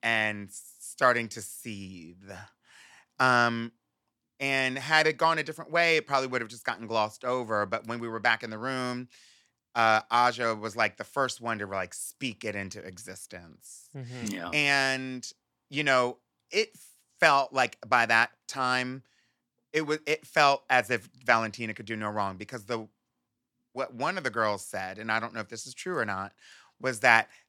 and starting to seethe. Um, and had it gone a different way, it probably would have just gotten glossed over. But when we were back in the room. Uh, aja was like the first one to like speak it into existence mm-hmm. yeah. and you know it felt like by that time it was it felt as if valentina could do no wrong because the what one of the girls said and i don't know if this is true or not was that